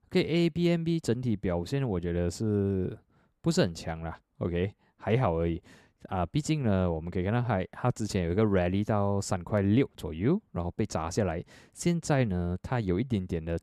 M, B, okay, A, B, M, B 整体表现我觉得是不是很强啦？OK，还好而已。啊，毕竟呢，我们可以看到它，它之前有一个 rally 到三块六左右，然后被砸下来。现在呢，它有一点点的